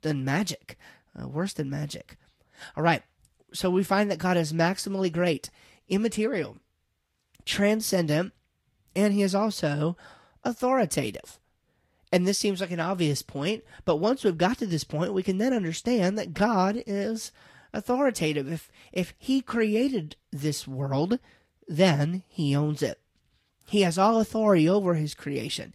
than magic, uh, worse than magic. All right, so we find that God is maximally great, immaterial, transcendent, and He is also authoritative. And this seems like an obvious point, but once we've got to this point, we can then understand that God is authoritative. If, if He created this world, then He owns it. He has all authority over His creation.